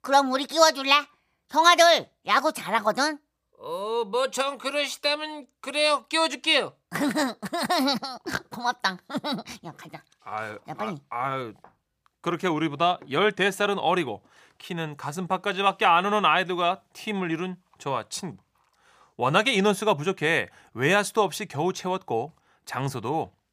그럼 우리 끼워줄래? 형아들, 야구 잘하거든? 어, 뭐전 그러시다면 그래요, 끼워줄게요. 고맙당야 가자. 아유, 야 아, 아유, 그렇게 우리보다 열 대살은 어리고 키는 가슴팍까지밖에 안 오는 아이들과 팀을 이룬 저와 친. 구 워낙에 인원수가 부족해 외야 수도 없이 겨우 채웠고 장소도